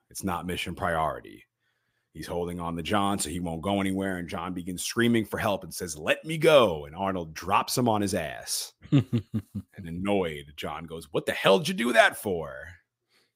it's not mission priority He's holding on to John so he won't go anywhere. And John begins screaming for help and says, Let me go. And Arnold drops him on his ass. and annoyed, John goes, What the hell did you do that for?